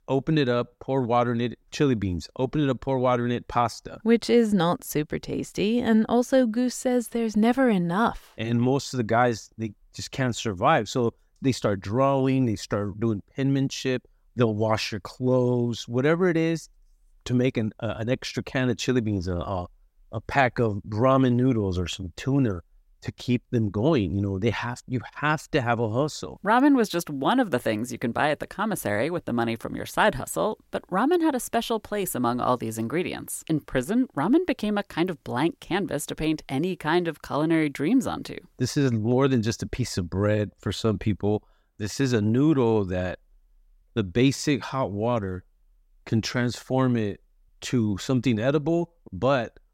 open it up pour water in it chili beans open it up pour water in it pasta which is not super tasty and also goose says there's never enough and most of the guys they just can't survive so they start drawing they start doing penmanship they'll wash your clothes whatever it is to make an uh, an extra can of chili beans or. A pack of ramen noodles or some tuna to keep them going. You know, they have, you have to have a hustle. Ramen was just one of the things you can buy at the commissary with the money from your side hustle, but ramen had a special place among all these ingredients. In prison, ramen became a kind of blank canvas to paint any kind of culinary dreams onto. This is more than just a piece of bread for some people. This is a noodle that the basic hot water can transform it to something edible, but.